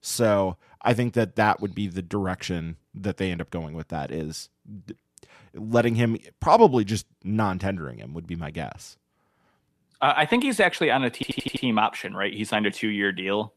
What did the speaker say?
So I think that that would be the direction that they end up going with. That is letting him probably just non-tendering him would be my guess. Uh, I think he's actually on a team option. Right, he signed a two-year deal,